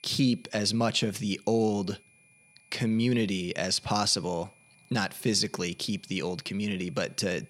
keep as much of the old community as possible not physically keep the old community but to